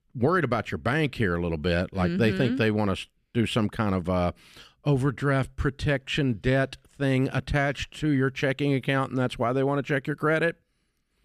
worried about your bank here a little bit like mm-hmm. they think they want to do some kind of uh overdraft protection debt thing attached to your checking account and that's why they want to check your credit